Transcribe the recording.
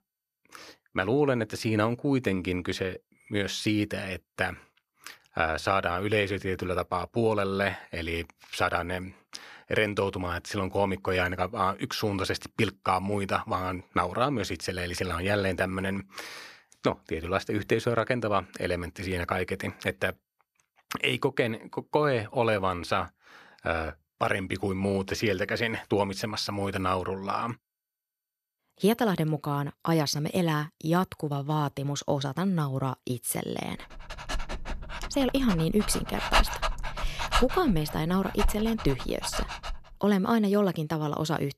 mä luulen, että siinä on kuitenkin kyse myös siitä, että saadaan yleisö tietyllä tapaa puolelle, eli saadaan ne – että silloin komikkoja ei ainakaan vain yksisuuntaisesti pilkkaa muita, vaan nauraa myös itselleen. Eli sillä on jälleen tämmöinen no, tietynlaista yhteisöä rakentava elementti siinä kaiketin, että ei koke, koe olevansa parempi kuin muutte sieltä käsin tuomitsemassa muita naurullaan. Hietalahden mukaan ajassamme elää jatkuva vaatimus osata nauraa itselleen. Se ei ole ihan niin yksinkertaista. Kukaan meistä ei naura itselleen tyhjössä. Olemme aina jollakin tavalla osa